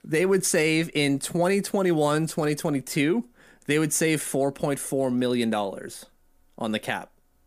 they would save in 2021-2022 they would save $4.4 million on the cap